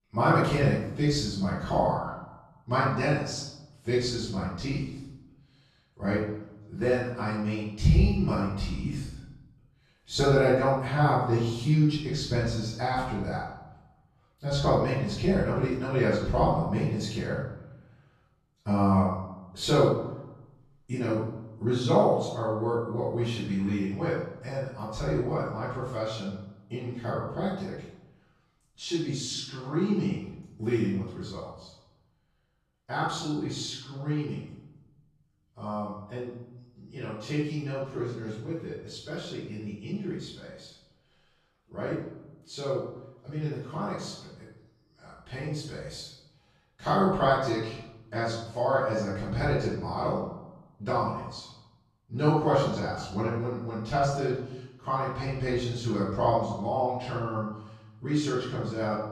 my mechanic fixes my car my dentist fixes my teeth right then I maintain my teeth so that I don't have the huge expenses after that that's called maintenance care nobody nobody has a problem with maintenance care um, so you know results are wor- what we should be leading with and I'll tell you what my profession. In chiropractic, should be screaming leading with results. Absolutely screaming. Um, and, you know, taking no prisoners with it, especially in the injury space, right? So, I mean, in the chronic sp- uh, pain space, chiropractic, as far as a competitive model, dominates. No questions asked. When, it, when, when tested, chronic pain patients who have problems long term, research comes out